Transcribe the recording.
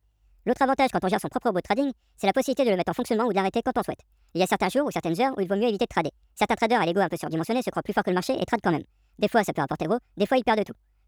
L'autre avantage quand on gère son propre robot de trading, c'est la possibilité de le mettre en fonctionnement ou de l'arrêter quand on souhaite. Il y a certains jours ou certaines heures où il vaut mieux éviter de trader. Certains traders à l'ego un peu surdimensionné se croient plus forts que le marché et tradent quand même. Des fois ça peut rapporter gros, des fois ils perdent tout.